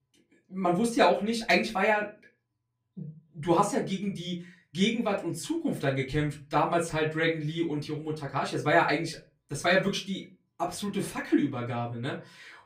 Man wusste ja auch nicht. Eigentlich war ja, du hast ja gegen die Gegenwart und Zukunft dann gekämpft. Damals halt Dragon Lee und Hiromu Takashi. Es war ja eigentlich, das war ja wirklich die Absolute Fackelübergabe, ne?